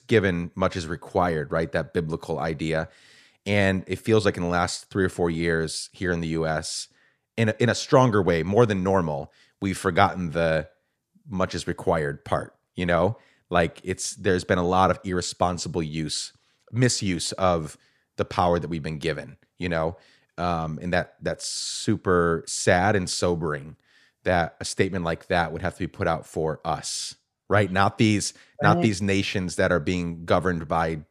given much is required right that biblical idea and it feels like in the last three or four years here in the us in a, in a stronger way more than normal we've forgotten the much is required part you know like it's there's been a lot of irresponsible use misuse of the power that we've been given you know um, and that that's super sad and sobering that a statement like that would have to be put out for us, right? Not these mm-hmm. not these nations that are being governed by